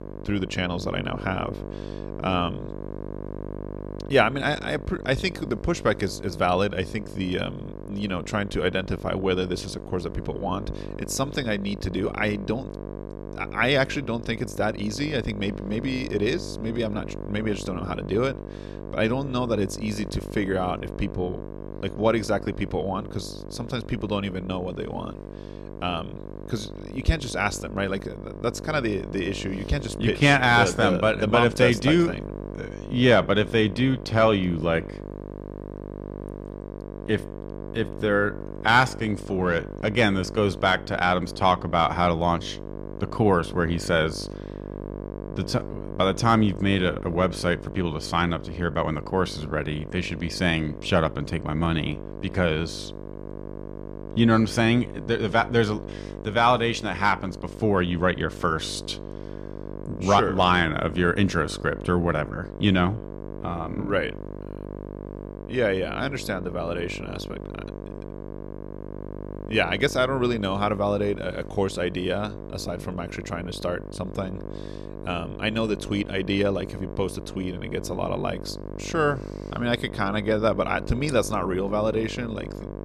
through the channels that I now have. Um yeah, I mean I I I think the pushback is is valid. I think the um you know, trying to identify whether this is a course that people want, it's something I need to do. I don't I actually don't think it's that easy. I think maybe maybe it is. Maybe I'm not maybe I just don't know how to do it. But I don't know that it's easy to figure out if people like what exactly people want cuz sometimes people don't even know what they want. Um because you can't just ask them, right? Like that's kind of the, the issue. You can't just pitch you can't ask the, them, the, but, the but if they do, yeah. But if they do tell you, like if if they're asking for it again, this goes back to Adam's talk about how to launch the course, where he says the t- by the time you've made a, a website for people to sign up to hear about when the course is ready, they should be saying, "Shut up and take my money," because. You know what I'm saying? The, the va- there's a, the validation that happens before you write your first rot sure. line of your intro script or whatever, you know? Um, right. Yeah, yeah. I understand the validation aspect. I, yeah, I guess I don't really know how to validate a, a course idea aside from actually trying to start something. Um I know the tweet idea like if you post a tweet and it gets a lot of likes sure I mean I could kind of get that but I, to me that's not real validation like